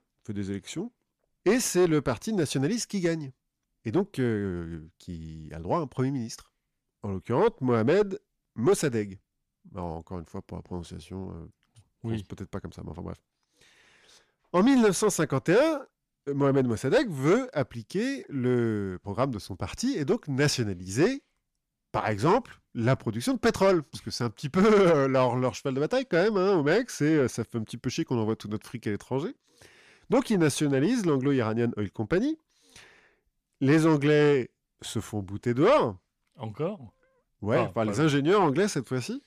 il fait des élections. Et c'est le parti nationaliste qui gagne. Et donc, euh, qui a le droit à un premier ministre. En l'occurrence, Mohamed Mossadegh. Alors, encore une fois, pour la prononciation, euh, oui. pense peut-être pas comme ça, mais enfin bref. En 1951, Mohamed Mossadegh veut appliquer le programme de son parti et donc nationaliser. Par exemple, la production de pétrole, parce que c'est un petit peu euh, leur, leur cheval de bataille quand même, hein, au C'est, euh, ça fait un petit peu chier qu'on envoie tout notre fric à l'étranger. Donc ils nationalisent l'Anglo-Iranian Oil Company. Les Anglais se font bouter dehors. Encore Ouais, ah, enfin pas les bien. ingénieurs anglais cette fois-ci,